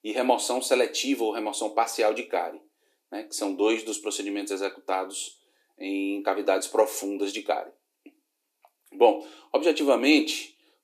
e remoção seletiva ou remoção parcial de cárie, né, que são dois dos procedimentos executados em cavidades profundas de cárie. Bom, objetivamente,